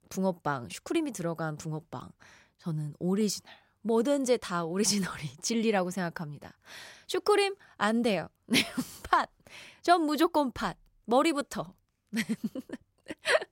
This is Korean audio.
붕어빵 슈크림이 들어간 붕어빵 저는 오리지널 뭐든지 다 오리지널이 진리라고 생각합니다 슈크림 안 돼요 네팥전 무조건 팥 머리부터